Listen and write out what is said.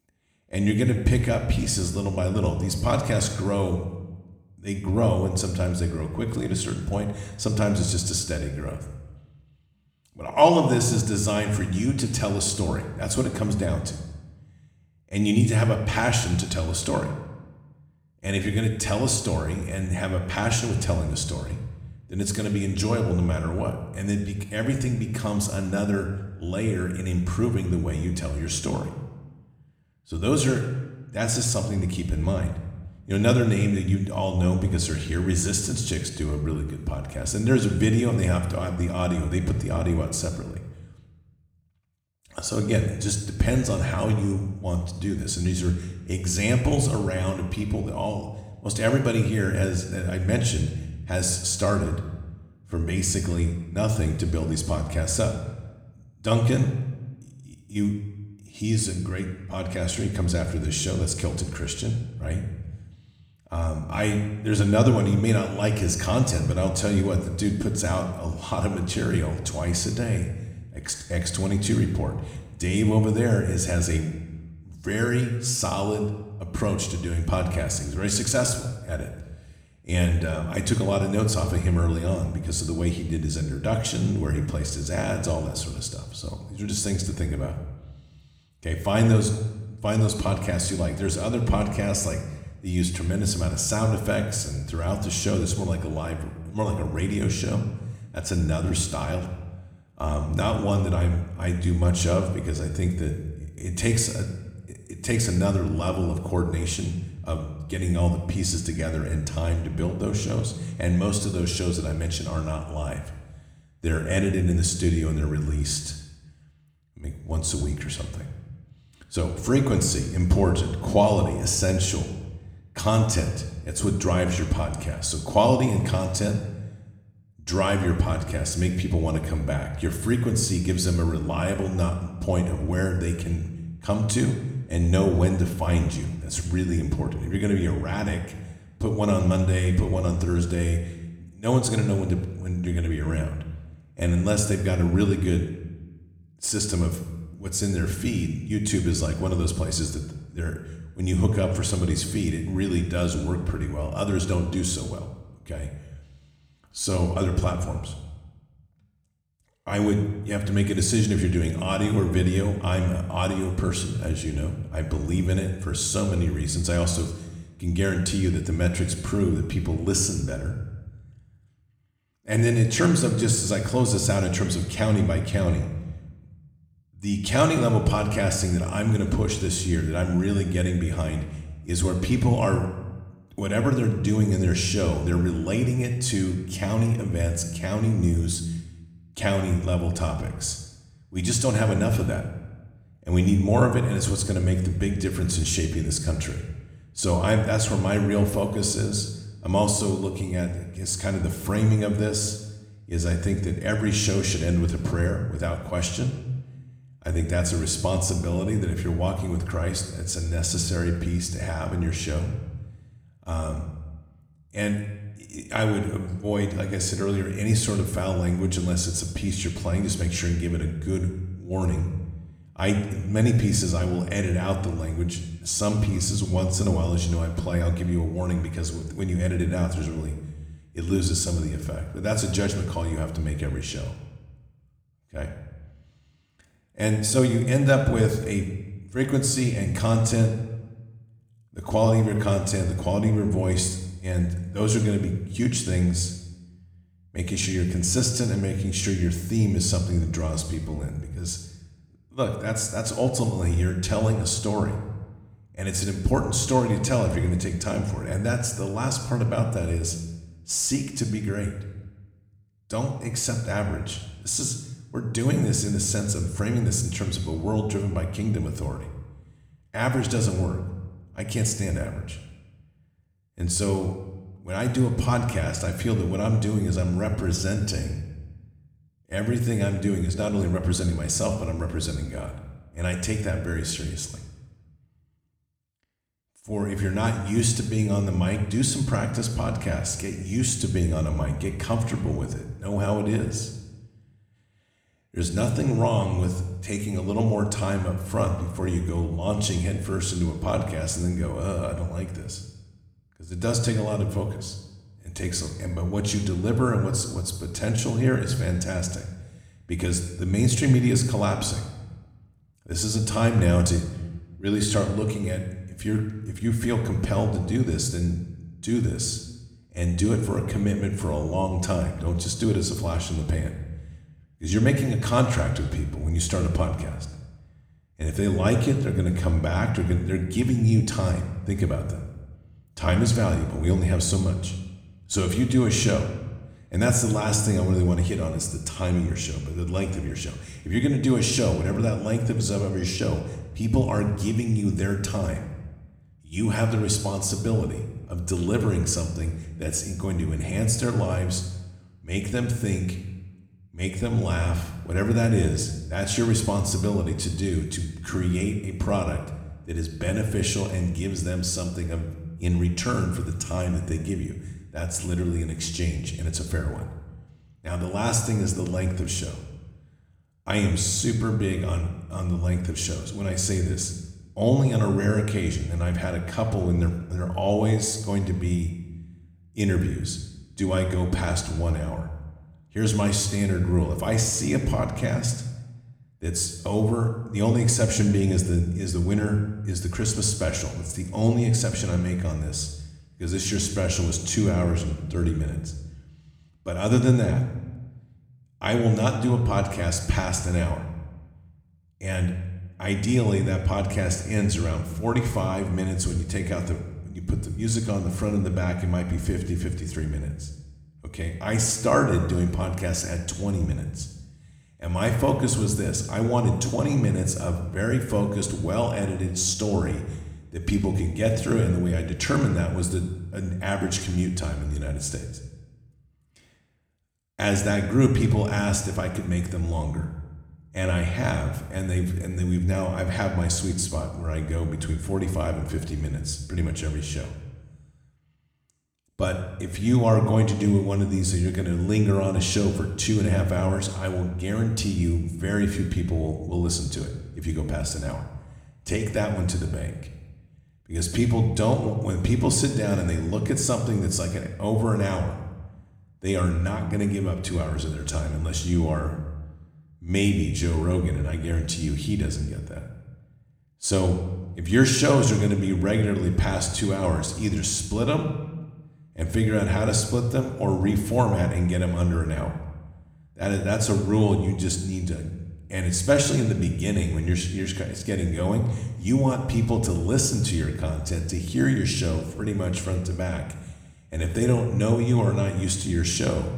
And you're going to pick up pieces little by little. These podcasts grow, they grow, and sometimes they grow quickly at a certain point. Sometimes it's just a steady growth. But all of this is designed for you to tell a story. That's what it comes down to. And you need to have a passion to tell a story. And if you're going to tell a story and have a passion with telling a story, then it's going to be enjoyable no matter what. And then everything becomes another layer in improving the way you tell your story. So those are that's just something to keep in mind. You know, another name that you all know because they're here. Resistance chicks do a really good podcast. And there's a video, and they have to have the audio. They put the audio out separately. So again, it just depends on how you want to do this. And these are examples around of people that all most everybody here as I mentioned has started from basically nothing to build these podcasts up. Duncan, you he's a great podcaster. He comes after this show that's Kilted Christian, right? Um, I there's another one you may not like his content, but I'll tell you what the dude puts out a lot of material twice a day. X, X22 report. Dave over there is has a very solid approach to doing podcasting. He's very successful at it. And uh, I took a lot of notes off of him early on because of the way he did his introduction, where he placed his ads, all that sort of stuff. So, these are just things to think about. Okay, find those find those podcasts you like. There's other podcasts like they use tremendous amount of sound effects and throughout the show, it's more like a live more like a radio show. That's another style. Um, not one that I, I do much of because I think that it takes a, it takes another level of coordination of getting all the pieces together and time to build those shows. And most of those shows that I mentioned are not live. They're edited in the studio and they're released, maybe once a week or something. So frequency, important, quality, essential. content. It's what drives your podcast. So quality and content, drive your podcast, make people want to come back. Your frequency gives them a reliable not point of where they can come to and know when to find you. That's really important. If you're going to be erratic, put one on Monday, put one on Thursday. No one's going to know when to, when you're going to be around. And unless they've got a really good system of what's in their feed, YouTube is like one of those places that they're when you hook up for somebody's feed, it really does work pretty well. Others don't do so well. Okay? So, other platforms. I would, you have to make a decision if you're doing audio or video. I'm an audio person, as you know. I believe in it for so many reasons. I also can guarantee you that the metrics prove that people listen better. And then, in terms of just as I close this out, in terms of county by county, the county level podcasting that I'm going to push this year, that I'm really getting behind, is where people are whatever they're doing in their show they're relating it to county events county news county level topics we just don't have enough of that and we need more of it and it's what's going to make the big difference in shaping this country so I'm, that's where my real focus is i'm also looking at guess kind of the framing of this is i think that every show should end with a prayer without question i think that's a responsibility that if you're walking with christ it's a necessary piece to have in your show um, and I would avoid, like I said earlier, any sort of foul language unless it's a piece you're playing. Just make sure and give it a good warning. I many pieces I will edit out the language. Some pieces, once in a while, as you know, I play. I'll give you a warning because with, when you edit it out, there's really it loses some of the effect. But that's a judgment call you have to make every show. Okay, and so you end up with a frequency and content the quality of your content, the quality of your voice, and those are going to be huge things. Making sure you're consistent and making sure your theme is something that draws people in because look, that's that's ultimately you're telling a story. And it's an important story to tell if you're going to take time for it. And that's the last part about that is seek to be great. Don't accept average. This is we're doing this in the sense of framing this in terms of a world driven by kingdom authority. Average doesn't work. I can't stand average. And so when I do a podcast, I feel that what I'm doing is I'm representing everything I'm doing, is not only representing myself, but I'm representing God. And I take that very seriously. For if you're not used to being on the mic, do some practice podcasts. Get used to being on a mic. Get comfortable with it. Know how it is. There's nothing wrong with taking a little more time up front before you go launching headfirst into a podcast and then go uh oh, i don't like this because it does take a lot of focus and takes a and, but what you deliver and what's what's potential here is fantastic because the mainstream media is collapsing this is a time now to really start looking at if you're if you feel compelled to do this then do this and do it for a commitment for a long time don't just do it as a flash in the pan is You're making a contract with people when you start a podcast, and if they like it, they're going to come back. They're gonna, they're giving you time. Think about that. Time is valuable, we only have so much. So, if you do a show, and that's the last thing I really want to hit on is the time of your show, but the length of your show. If you're going to do a show, whatever that length of your show, people are giving you their time. You have the responsibility of delivering something that's going to enhance their lives, make them think make them laugh, whatever that is, that's your responsibility to do to create a product that is beneficial and gives them something of in return for the time that they give you. That's literally an exchange and it's a fair one. Now the last thing is the length of show. I am super big on, on the length of shows. When I say this, only on a rare occasion, and I've had a couple and they're, they're always going to be interviews, do I go past one hour? Here's my standard rule. If I see a podcast that's over, the only exception being is the is the winner is the Christmas special. That's the only exception I make on this because this year's special was 2 hours and 30 minutes. But other than that, I will not do a podcast past an hour. And ideally that podcast ends around 45 minutes when you take out the when you put the music on the front and the back, it might be 50, 53 minutes. Okay, I started doing podcasts at 20 minutes, and my focus was this: I wanted 20 minutes of very focused, well edited story that people could get through. And the way I determined that was the an average commute time in the United States. As that grew, people asked if I could make them longer, and I have, and they've, and we've now I've have my sweet spot where I go between 45 and 50 minutes, pretty much every show but if you are going to do one of these and you're going to linger on a show for two and a half hours i will guarantee you very few people will, will listen to it if you go past an hour take that one to the bank because people don't when people sit down and they look at something that's like an over an hour they are not going to give up two hours of their time unless you are maybe joe rogan and i guarantee you he doesn't get that so if your shows are going to be regularly past two hours either split them and figure out how to split them or reformat and get them under an hour. That is that's a rule you just need to and especially in the beginning when you're you it's getting going, you want people to listen to your content, to hear your show pretty much front to back. And if they don't know you or are not used to your show,